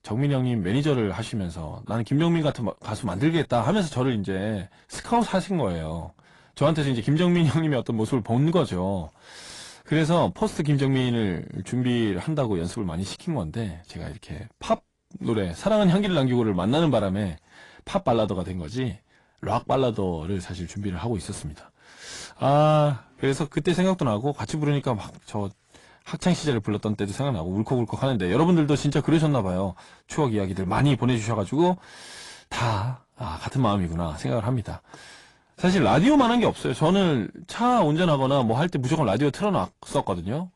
정민이 형님 매니저를 하시면서 나는 김병민 같은 가수 만들겠다 하면서 저를 이제 스카우트 하신 거예요. 저한테서 이제 김정민 형님이 어떤 모습을 본 거죠. 그래서 포스트 김정민을 준비한다고 를 연습을 많이 시킨 건데 제가 이렇게 팝 노래 사랑은 향기를 남기고를 만나는 바람에 팝 발라더가 된 거지 락 발라더를 사실 준비를 하고 있었습니다. 아 그래서 그때 생각도 나고 같이 부르니까 막저 학창 시절을 불렀던 때도 생각나고 울컥울컥 하는데 여러분들도 진짜 그러셨나 봐요 추억 이야기들 많이 보내주셔가지고 다 아, 같은 마음이구나 생각을 합니다. 사실 라디오만 한게 없어요. 저는 차 운전하거나 뭐할때 무조건 라디오 틀어놨었거든요.